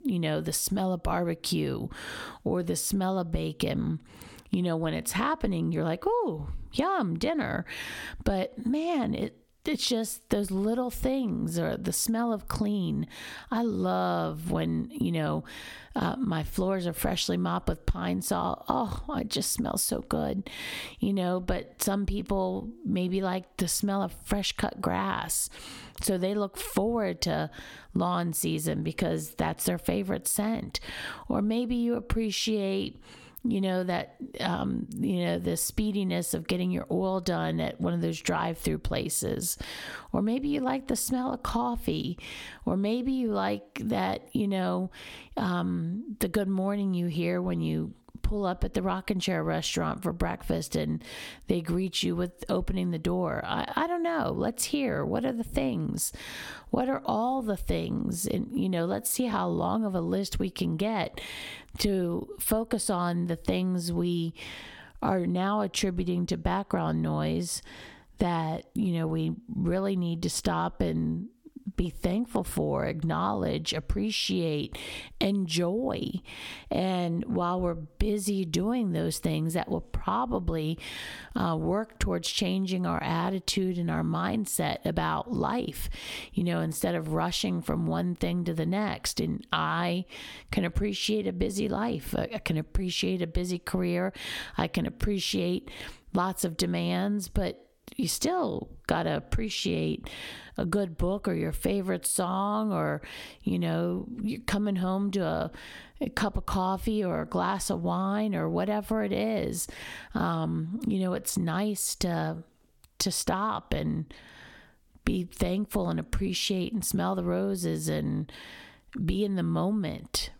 you know the smell of barbecue or the smell of bacon? You know when it's happening, you're like, oh, yum dinner. But man, it it's just those little things or the smell of clean. I love when you know uh, my floors are freshly mopped with pine salt. Oh it just smells so good. you know, but some people maybe like the smell of fresh cut grass. So they look forward to lawn season because that's their favorite scent. Or maybe you appreciate, you know, that, um, you know, the speediness of getting your oil done at one of those drive through places. Or maybe you like the smell of coffee. Or maybe you like that, you know, um, the good morning you hear when you pull up at the rocking chair restaurant for breakfast and, they greet you with opening the door. I, I don't know, let's hear. What are the things? What are all the things? And you know, let's see how long of a list we can get to focus on the things we are now attributing to background noise that, you know, we really need to stop and be thankful for, acknowledge, appreciate, enjoy. And while we're busy doing those things that will probably uh, work towards changing our attitude and our mindset about life, you know, instead of rushing from one thing to the next. And I can appreciate a busy life, I can appreciate a busy career, I can appreciate lots of demands, but you still got to appreciate a good book or your favorite song or, you know, you're coming home to a, a cup of coffee or a glass of wine or whatever it is um you know it's nice to to stop and be thankful and appreciate and smell the roses and be in the moment